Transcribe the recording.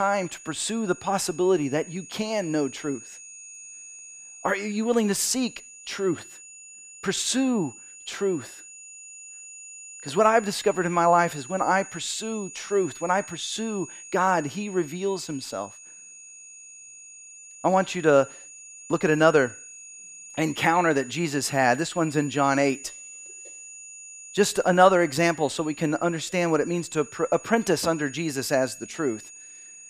to pursue the possibility that you can know truth. Are you willing to seek truth? Pursue truth. Truth. Because what I've discovered in my life is when I pursue truth, when I pursue God, He reveals Himself. I want you to look at another encounter that Jesus had. This one's in John 8. Just another example so we can understand what it means to apprentice under Jesus as the truth.